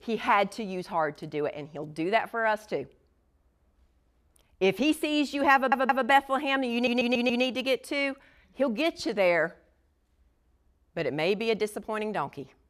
He had to use hard to do it and he'll do that for us too. If he sees you have a Bethlehem that you need to get to, he'll get you there. But it may be a disappointing donkey.